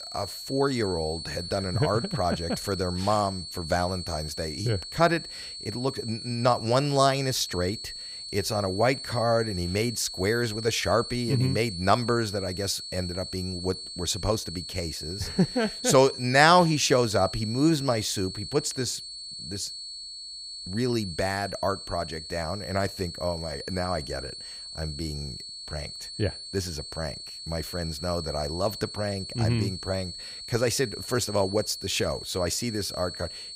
a 4-year-old had done an art project for their mom for Valentine's Day. He yeah. cut it it looked not one line is straight. It's on a white card and he made squares with a Sharpie mm-hmm. and he made numbers that I guess ended up being what were supposed to be cases. so now he shows up, he moves my soup, he puts this this really bad art project down and I think oh my, now I get it. I'm being Pranked. Yeah. This is a prank. My friends know that I love to prank. Mm-hmm. I'm being pranked. Cause I said, first of all, what's the show? So I see this art card.